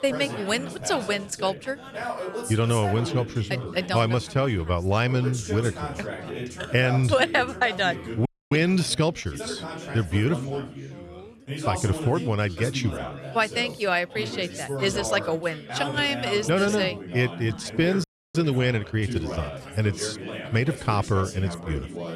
They make wind. What's a wind sculpture? You don't know what wind sculptures are? I I, don't oh, know. I must tell you about Lyman Whitaker. Oh God! And what have I done? wind sculptures—they're beautiful. If I could afford one, I'd get you one. Why thank you. I appreciate that. Is yeah. this like a wind chime? Is no, no, this no. A... it it spins in the wind and it creates a design and it's made of copper and it's beautiful.